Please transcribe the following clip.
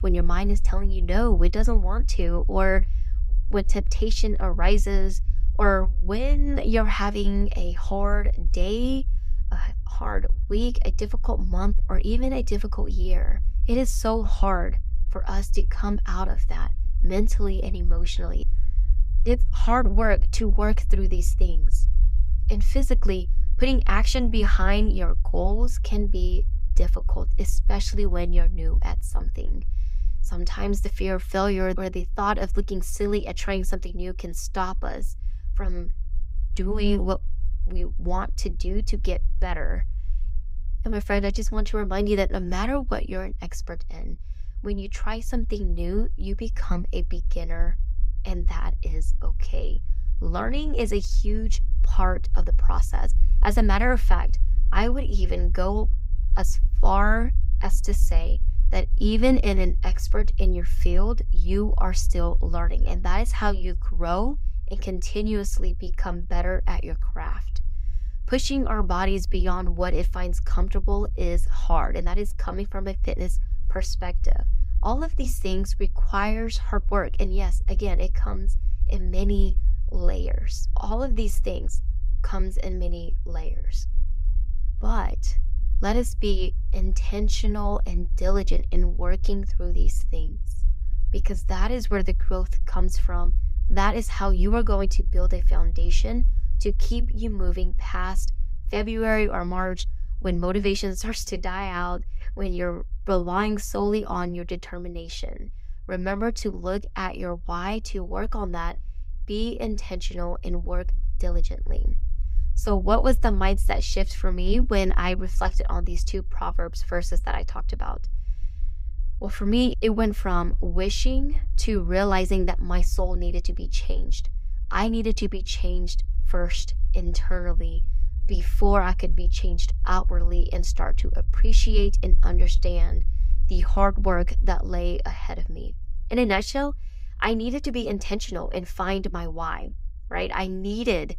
when your mind is telling you no, it doesn't want to, or when temptation arises. Or when you're having a hard day, a hard week, a difficult month, or even a difficult year, it is so hard for us to come out of that mentally and emotionally. It's hard work to work through these things. And physically, putting action behind your goals can be difficult, especially when you're new at something. Sometimes the fear of failure or the thought of looking silly at trying something new can stop us. From doing what we want to do to get better. And my friend, I just want to remind you that no matter what you're an expert in, when you try something new, you become a beginner, and that is okay. Learning is a huge part of the process. As a matter of fact, I would even go as far as to say that even in an expert in your field, you are still learning, and that is how you grow and continuously become better at your craft pushing our bodies beyond what it finds comfortable is hard and that is coming from a fitness perspective all of these things requires hard work and yes again it comes in many layers all of these things comes in many layers but let us be intentional and diligent in working through these things because that is where the growth comes from that is how you are going to build a foundation to keep you moving past February or March when motivation starts to die out, when you're relying solely on your determination. Remember to look at your why to work on that, be intentional, and work diligently. So, what was the mindset shift for me when I reflected on these two Proverbs verses that I talked about? Well, for me, it went from wishing to realizing that my soul needed to be changed. I needed to be changed first internally before I could be changed outwardly and start to appreciate and understand the hard work that lay ahead of me. In a nutshell, I needed to be intentional and find my why, right? I needed